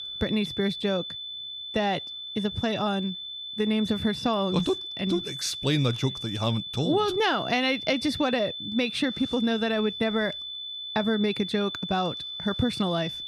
Britney Spears joke that is a play on. The names of her songs. Oh, don't, and don't explain the joke that you haven't told. Well, no, and I, I just want to make sure people know that I would never, ever make a joke about her personal life